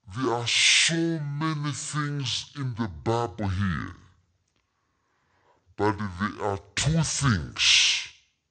There are so many things in the Bible here, but there are two things